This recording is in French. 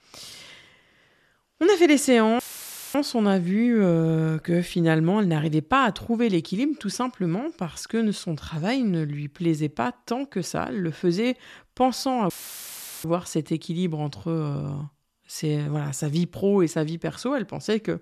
On a fait les séances, on a vu euh, que finalement elle n'arrivait pas à trouver l'équilibre, tout simplement parce que son travail ne lui plaisait pas tant que ça. Elle le faisait pensant avoir cet équilibre entre euh, c'est, voilà sa vie pro et sa vie perso elle pensait que